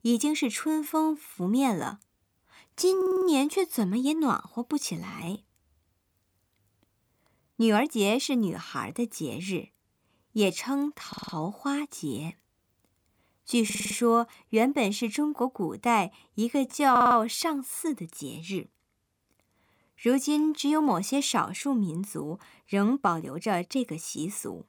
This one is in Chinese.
已经是春风拂面了，今年却怎么也暖和不起来。女儿节是女孩的节日，也称桃花节。据说原本是中国古代一个叫上巳的节日。如今，只有某些少数民族仍保留着这个习俗